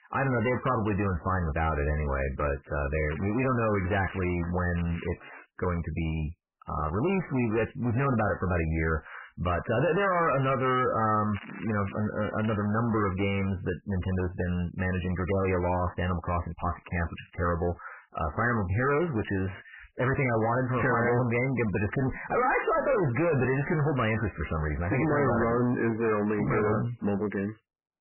I don't know. They're probably doing fine without it anyway. But uh, they we we don't know exactly when it's going to be. Uh, released we've it's, we've known about it for about a year but uh, there, there are another um you know an, a, another number of games that nintendo has been managing dragalia lost animal crossing pocket camp which is terrible uh, fire emblem heroes which is everything i wanted from terrible. a fire emblem game but just couldn't i well, actually i thought it was good but it just couldn't hold my interest for some reason Super i think Mario it turns Run, out of, is there only Super a good Run. mobile game